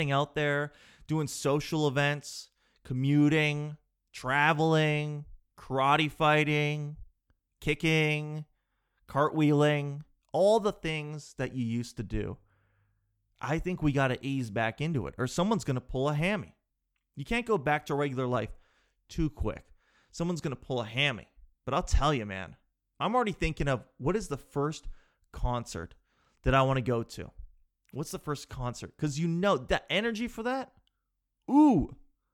out there, doing social events, commuting, traveling, karate fighting, kicking cartwheeling, all the things that you used to do. I think we got to ease back into it or someone's going to pull a hammy. You can't go back to regular life too quick. Someone's going to pull a hammy. But I'll tell you man, I'm already thinking of what is the first concert that I want to go to. What's the first concert? Cuz you know the energy for that? Ooh.